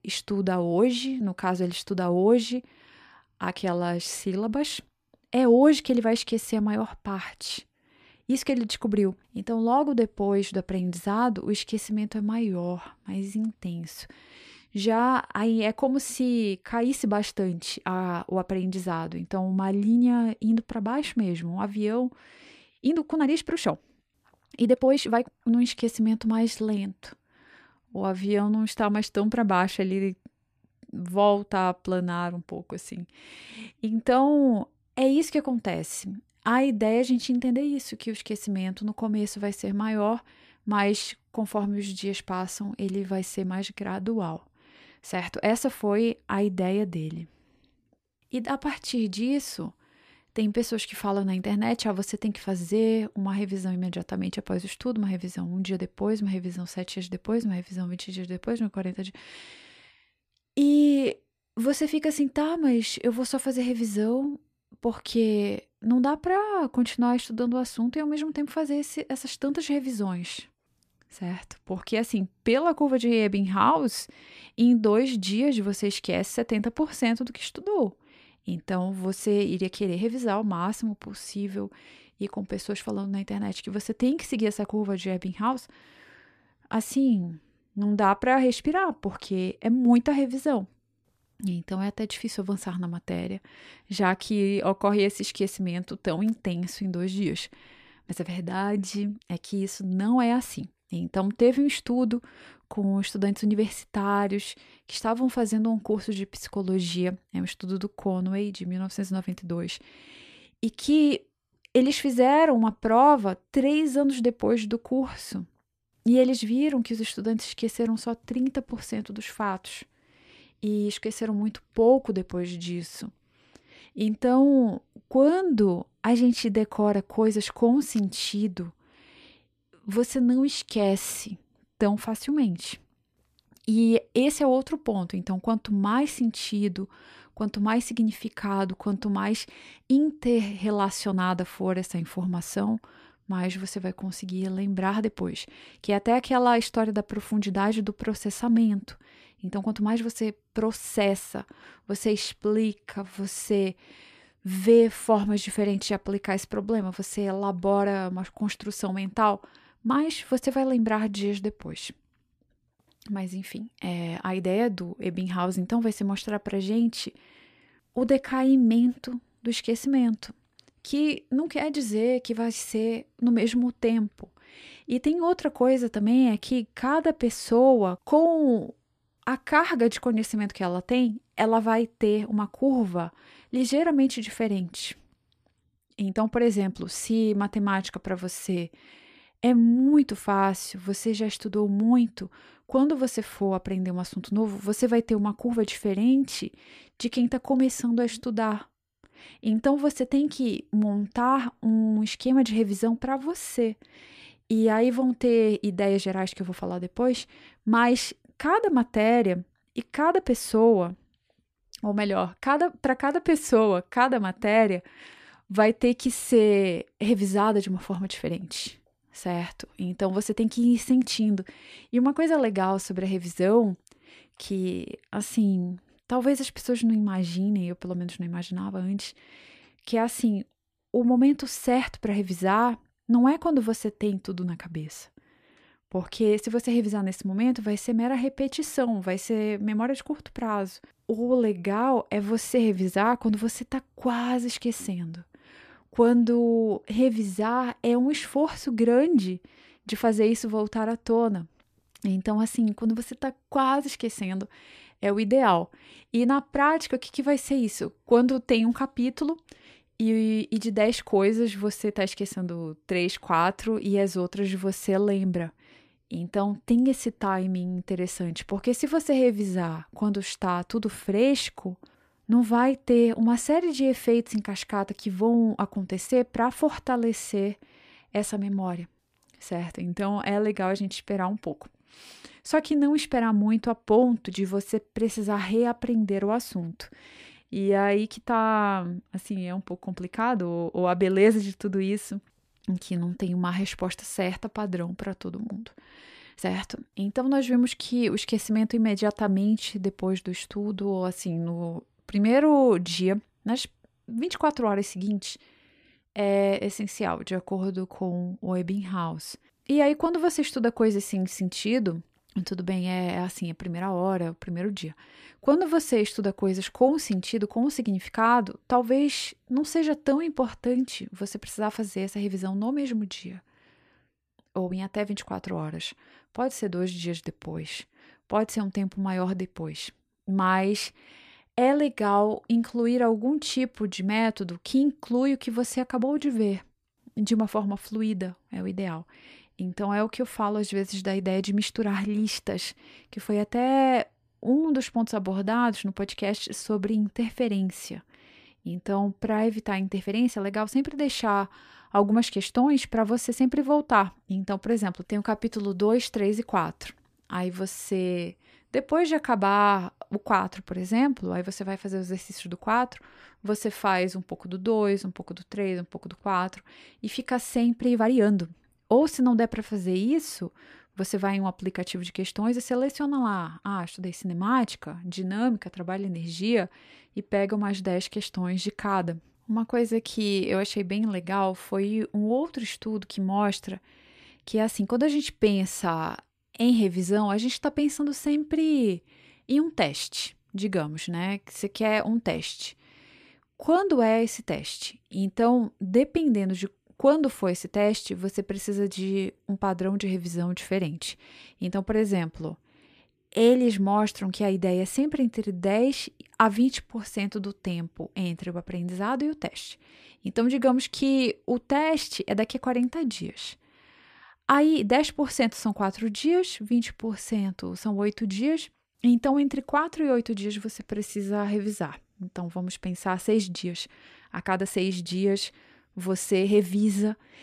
estuda hoje no caso, ele estuda hoje aquelas sílabas. É hoje que ele vai esquecer a maior parte. Isso que ele descobriu. Então, logo depois do aprendizado, o esquecimento é maior, mais intenso. Já aí é como se caísse bastante a, o aprendizado. Então, uma linha indo para baixo mesmo, um avião indo com o nariz para o chão. E depois vai num esquecimento mais lento. O avião não está mais tão para baixo ali. Ele... Volta a planar um pouco assim, então é isso que acontece a ideia é a gente entender isso que o esquecimento no começo vai ser maior, mas conforme os dias passam ele vai ser mais gradual, certo essa foi a ideia dele e a partir disso tem pessoas que falam na internet ah você tem que fazer uma revisão imediatamente após o estudo, uma revisão um dia depois, uma revisão sete dias depois, uma revisão vinte dias depois uma quarenta dias. E você fica assim, tá, mas eu vou só fazer revisão, porque não dá pra continuar estudando o assunto e ao mesmo tempo fazer esse, essas tantas revisões, certo? Porque, assim, pela curva de Ebbinghaus, em dois dias você esquece 70% do que estudou. Então, você iria querer revisar o máximo possível. E com pessoas falando na internet que você tem que seguir essa curva de Ebbinghaus, assim não dá para respirar porque é muita revisão então é até difícil avançar na matéria já que ocorre esse esquecimento tão intenso em dois dias mas a verdade é que isso não é assim então teve um estudo com estudantes universitários que estavam fazendo um curso de psicologia é um estudo do Conway de 1992 e que eles fizeram uma prova três anos depois do curso e eles viram que os estudantes esqueceram só 30% dos fatos. E esqueceram muito pouco depois disso. Então, quando a gente decora coisas com sentido, você não esquece tão facilmente. E esse é outro ponto. Então, quanto mais sentido, quanto mais significado, quanto mais interrelacionada for essa informação. Mais você vai conseguir lembrar depois que é até aquela história da profundidade do processamento. Então, quanto mais você processa, você explica, você vê formas diferentes de aplicar esse problema, você elabora uma construção mental, mas você vai lembrar dias depois. Mas, enfim, é, a ideia do Ebbinghaus então vai ser mostrar para gente o decaimento do esquecimento. Que não quer dizer que vai ser no mesmo tempo. E tem outra coisa também, é que cada pessoa, com a carga de conhecimento que ela tem, ela vai ter uma curva ligeiramente diferente. Então, por exemplo, se matemática para você é muito fácil, você já estudou muito, quando você for aprender um assunto novo, você vai ter uma curva diferente de quem está começando a estudar. Então você tem que montar um esquema de revisão para você. E aí vão ter ideias gerais que eu vou falar depois, mas cada matéria e cada pessoa, ou melhor, cada para cada pessoa, cada matéria vai ter que ser revisada de uma forma diferente, certo? Então você tem que ir sentindo. E uma coisa legal sobre a revisão, que assim, Talvez as pessoas não imaginem, eu pelo menos não imaginava antes, que é assim: o momento certo para revisar não é quando você tem tudo na cabeça. Porque se você revisar nesse momento, vai ser mera repetição, vai ser memória de curto prazo. O legal é você revisar quando você está quase esquecendo. Quando revisar é um esforço grande de fazer isso voltar à tona. Então, assim, quando você está quase esquecendo, é o ideal. E na prática, o que, que vai ser isso? Quando tem um capítulo e, e de dez coisas você está esquecendo três, quatro, e as outras você lembra. Então, tem esse timing interessante, porque se você revisar quando está tudo fresco, não vai ter uma série de efeitos em cascata que vão acontecer para fortalecer essa memória, certo? Então, é legal a gente esperar um pouco. Só que não esperar muito a ponto de você precisar reaprender o assunto. E aí que tá, assim, é um pouco complicado ou, ou a beleza de tudo isso, em que não tem uma resposta certa padrão para todo mundo. Certo? Então nós vimos que o esquecimento imediatamente depois do estudo ou assim, no primeiro dia, nas 24 horas seguintes, é essencial de acordo com o Ebbinghaus. E aí, quando você estuda coisas sem sentido, tudo bem, é assim: é a primeira hora, é o primeiro dia. Quando você estuda coisas com sentido, com significado, talvez não seja tão importante você precisar fazer essa revisão no mesmo dia, ou em até 24 horas. Pode ser dois dias depois, pode ser um tempo maior depois. Mas é legal incluir algum tipo de método que inclui o que você acabou de ver, de uma forma fluida é o ideal. Então é o que eu falo, às vezes, da ideia de misturar listas, que foi até um dos pontos abordados no podcast sobre interferência. Então, para evitar interferência, é legal sempre deixar algumas questões para você sempre voltar. Então, por exemplo, tem o capítulo 2, 3 e 4. Aí você, depois de acabar o 4, por exemplo, aí você vai fazer o exercício do 4, você faz um pouco do 2, um pouco do 3, um pouco do 4, e fica sempre variando. Ou, se não der para fazer isso, você vai em um aplicativo de questões e seleciona lá. Ah, estudei cinemática, dinâmica, trabalho e energia e pega umas 10 questões de cada. Uma coisa que eu achei bem legal foi um outro estudo que mostra que assim, quando a gente pensa em revisão, a gente está pensando sempre em um teste, digamos, né? Você quer um teste. Quando é esse teste? Então, dependendo de quando foi esse teste, você precisa de um padrão de revisão diferente. Então, por exemplo, eles mostram que a ideia é sempre entre 10 a 20% do tempo entre o aprendizado e o teste. Então, digamos que o teste é daqui a 40 dias. Aí, 10% são 4 dias, 20% são 8 dias. Então, entre 4 e 8 dias você precisa revisar. Então, vamos pensar seis dias. A cada seis dias você revisa